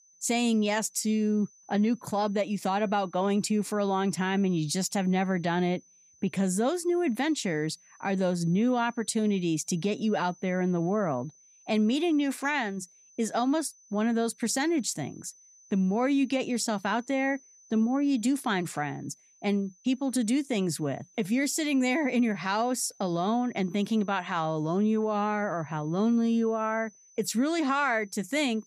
saying yes to a new club that you thought about going to for a long time and you just have never done it. Because those new adventures are those new opportunities to get you out there in the world. And meeting new friends is almost one of those percentage things. The more you get yourself out there, the more you do find friends. And people to do things with. If you're sitting there in your house alone and thinking about how alone you are or how lonely you are, it's really hard to think